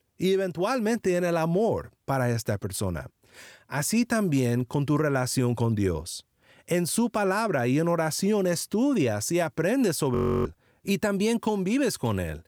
y eventualmente en el amor para esta persona. Así también con tu relación con Dios. En su palabra y en oración estudias y aprendes sobre Él y también convives con Él.